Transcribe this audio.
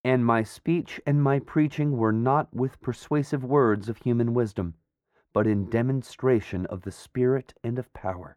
And my speech and my preaching were not with persuasive words of human wisdom, but in demonstration of the Spirit and of power.